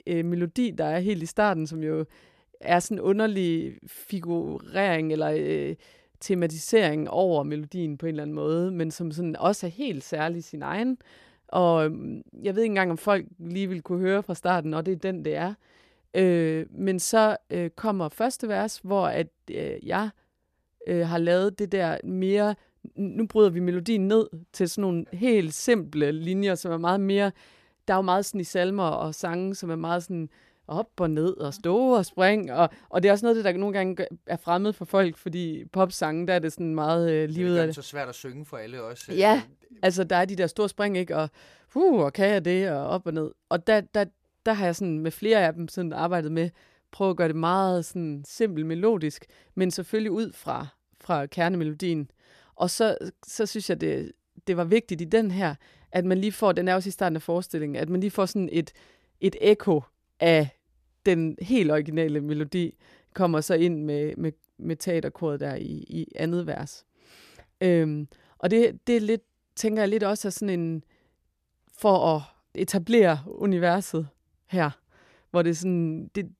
øh, melodi der er helt i starten som jo er sådan en underlig figurering eller øh, tematisering over melodien på en eller anden måde men som sådan også er helt særlig sin egen og øh, jeg ved ikke engang om folk lige vil kunne høre fra starten og det er den det er. Øh, men så øh, kommer første vers hvor at øh, jeg øh, har lavet det der mere nu bryder vi melodien ned til sådan nogle ja. helt simple linjer, som er meget mere, der er jo meget sådan i salmer og sange, som er meget sådan op og ned og stå og spring, og, og det er også noget det, der nogle gange er fremmed for folk, fordi popsange, der er det sådan meget øh, livet, det. er så svært at synge for alle også. Ja, altså der er de der store spring, ikke, og hu uh, og kan jeg det, og op og ned. Og der, der, der har jeg sådan med flere af dem sådan arbejdet med, prøve at gøre det meget sådan simpelt melodisk, men selvfølgelig ud fra, fra kernemelodien. Og så, så synes jeg, det, det var vigtigt i den her, at man lige får, den er også i starten af forestillingen, at man lige får sådan et, et eko af den helt originale melodi, kommer så ind med, med, med teaterkoret der i, i andet vers. Øhm, og det, det er lidt, tænker jeg lidt også er sådan en, for at etablere universet her, hvor det er sådan, det,